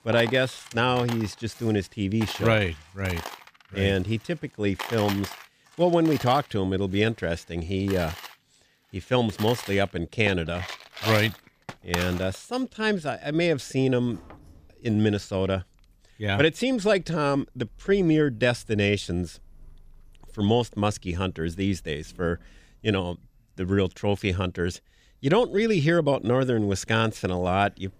But I guess now he's just doing his TV show, right? Right. right. And he typically films. Well, when we talk to him, it'll be interesting. He uh, he films mostly up in Canada, right? And uh, sometimes I, I may have seen him in Minnesota. Yeah. But it seems like Tom, the premier destinations for most muskie hunters these days, for you know the real trophy hunters. You don't really hear about Northern Wisconsin a lot. You